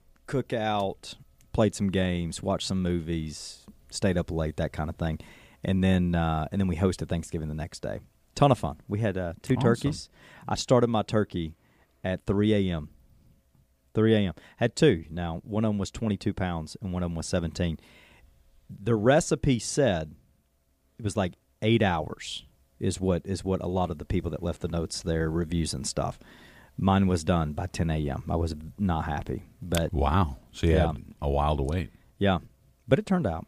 cook out, played some games, watched some movies, stayed up late, that kind of thing. And then, uh, and then we hosted Thanksgiving the next day. Ton of fun. We had uh, two awesome. turkeys. I started my turkey at three a.m. Three a.m. had two. Now one of them was twenty-two pounds and one of them was seventeen. The recipe said it was like eight hours. Is what is what a lot of the people that left the notes their reviews and stuff. Mine was done by ten a.m. I was not happy, but wow! So you yeah. had a while to wait. Yeah, but it turned out